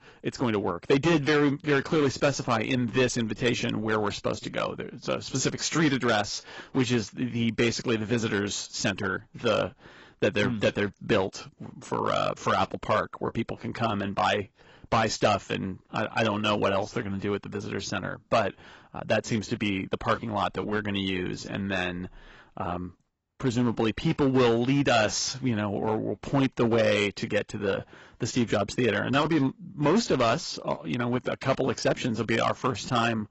it's going to work. They did. Very very, very clearly specify in this invitation where we're supposed to go. There's a specific street address, which is the basically the visitors center the that they're mm. that they're built for uh, for Apple Park where people can come and buy buy stuff and I, I don't know what else they're gonna do with the visitor center, but uh, that seems to be the parking lot that we're gonna use and then um Presumably, people will lead us, you know, or will point the way to get to the the Steve Jobs Theater, and that'll be m- most of us, uh, you know, with a couple exceptions, it will be our first time